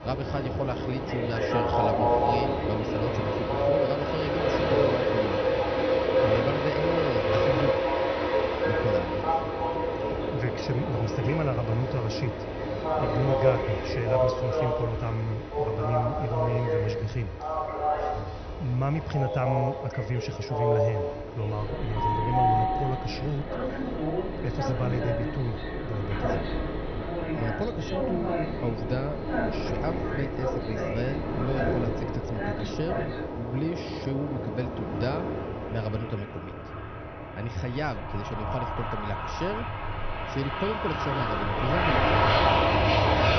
רב אחד יכול להחליט שהוא מאשר חלב נוכרי במסעדות שבפיקוחו, ורב אחר יגיד בשום פנים ואופן לא. במובן הזה אין אחידות בכל הארץ. וכשאנחנו מסתכלים על הרבנות הראשית, ארגון הגג, שאליו מסונפים כל אותם רבנים עירוניים ומשגיחים, מה מבחינתם הקווים שחשובים להם? כלומר, אם אנחנו מדברים על מונופול הכשרות, איפה זה בא לידי ביטוי בהיבט הזה? מונופול הכשרות הוא העובדה שאף בית עסק בישראל לא יכול להציג את עצמו ככשר בלי שהוא מקבל תעודה מהרבנות המקומית. אני חייב, כדי שאני אוכל לכתוב את המילה כשר, שיהיה לי קודם כל לכשר מהרבנות, וזה המונופול.